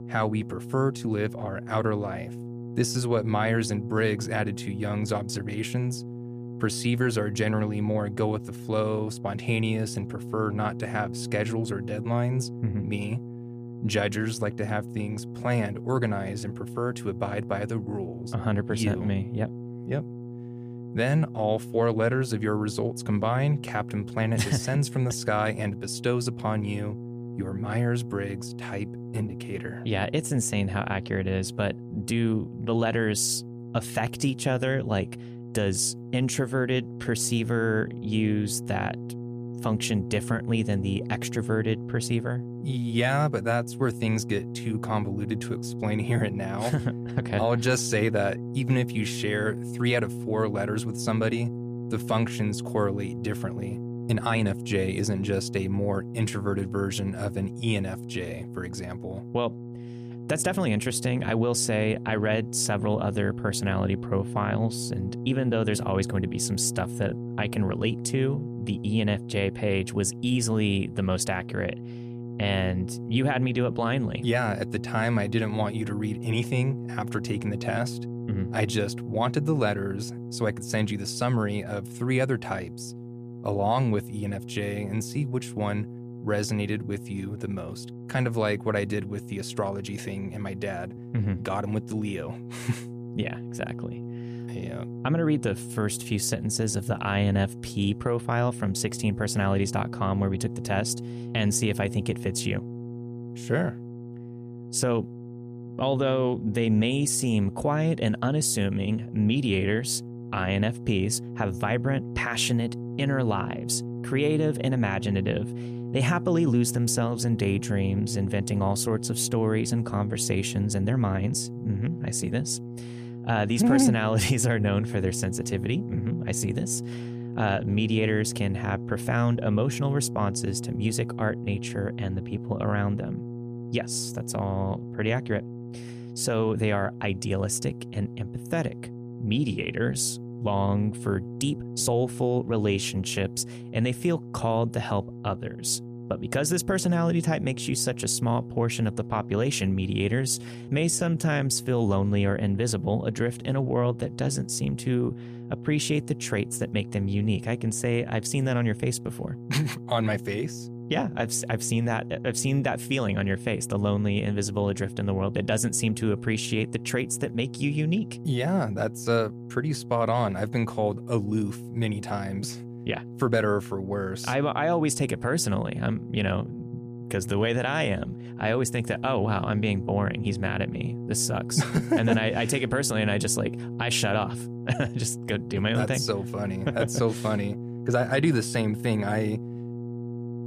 how we prefer to live our outer life. This is what Myers and Briggs added to Young's observations. Perceivers are generally more go with the flow, spontaneous, and prefer not to have schedules or deadlines. Mm-hmm. Me. Judgers like to have things planned, organized, and prefer to abide by the rules. 100% you. me. Yep. Yep. Then all four letters of your results combine. Captain Planet descends from the sky and bestows upon you. Your Myers Briggs type indicator. Yeah, it's insane how accurate it is, but do the letters affect each other? Like, does introverted perceiver use that function differently than the extroverted perceiver? Yeah, but that's where things get too convoluted to explain here and now. okay. I'll just say that even if you share three out of four letters with somebody, the functions correlate differently. An INFJ isn't just a more introverted version of an ENFJ, for example. Well, that's definitely interesting. I will say I read several other personality profiles, and even though there's always going to be some stuff that I can relate to, the ENFJ page was easily the most accurate. And you had me do it blindly. Yeah, at the time, I didn't want you to read anything after taking the test. Mm-hmm. I just wanted the letters so I could send you the summary of three other types along with enfj and see which one resonated with you the most kind of like what i did with the astrology thing and my dad mm-hmm. got him with the leo yeah exactly yeah i'm gonna read the first few sentences of the infp profile from 16 personalities.com where we took the test and see if i think it fits you sure so although they may seem quiet and unassuming mediators infps have vibrant passionate Inner lives, creative and imaginative. They happily lose themselves in daydreams, inventing all sorts of stories and conversations in their minds. Mm-hmm, I see this. Uh, these personalities are known for their sensitivity. Mm-hmm, I see this. Uh, mediators can have profound emotional responses to music, art, nature, and the people around them. Yes, that's all pretty accurate. So they are idealistic and empathetic. Mediators long for deep, Soulful relationships and they feel called to help others. But because this personality type makes you such a small portion of the population, mediators may sometimes feel lonely or invisible, adrift in a world that doesn't seem to appreciate the traits that make them unique. I can say I've seen that on your face before. on my face? Yeah, I've I've seen that I've seen that feeling on your face, the lonely invisible adrift in the world that doesn't seem to appreciate the traits that make you unique. Yeah, that's a uh, pretty spot on. I've been called aloof many times. Yeah. For better or for worse. I, I always take it personally. I'm, you know, because the way that I am, I always think that, oh wow, I'm being boring. He's mad at me. This sucks. and then I, I take it personally and I just like I shut off. just go do my own that's thing. That's so funny. That's so funny because I, I do the same thing. I